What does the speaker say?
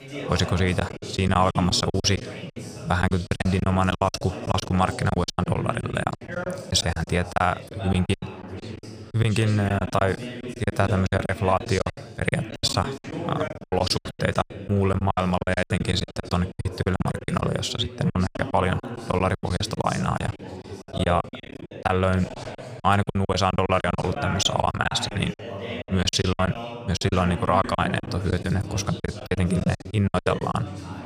olisiko siitä siinä alkamassa uusi vähän kuin trendinomainen lasku, laskumarkkina USA dollarille ja sehän tietää hyvinkin, hyvinkin tai tietää tämmöisiä reflaatioperiaatteessa olosuhteita muulle maailmalle ja etenkin sitten tuonne kehittyville markkinoille, jossa sitten on ehkä paljon dollaripohjasta lainaa. Ja, ja, tällöin, aina kun USA-dollari on ollut tämmöisessä alamäessä, niin myös silloin, myös silloin niin kuin raaka-aineet on hyötyneet, koska tietenkin ne hinnoitellaan